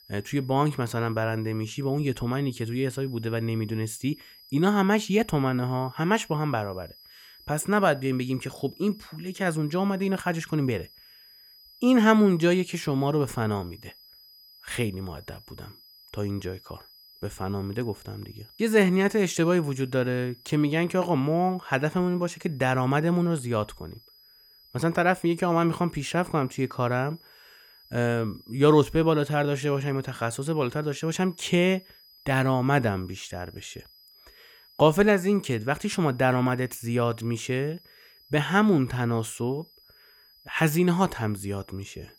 توی بانک مثلا برنده میشی با اون یه تومنی که توی یه حسابی بوده و نمیدونستی اینا همش یه تومنه ها همش با هم برابره پس نباید بیایم بگیم که خب این پوله که از اونجا اومده اینو خرجش کنیم بره این همون جایی که شما رو به فنا میده خیلی معدب بودم تا این جای کار به فنا میده گفتم دیگه یه ذهنیت اشتباهی وجود داره که میگن که آقا ما هدفمون باشه که درآمدمون رو زیاد کنیم مثلا طرف میگه که آقا من میخوام پیشرفت کنم توی کارم یا رتبه بالاتر داشته باشم یا تخصص بالاتر داشته باشم که درآمدم بیشتر بشه قافل از این که وقتی شما درآمدت زیاد میشه به همون تناسب هزینه هم زیاد میشه